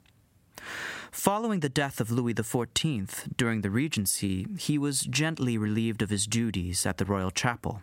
Following the death of Louis XIV during the Regency, he was gently relieved of his duties at the Royal Chapel.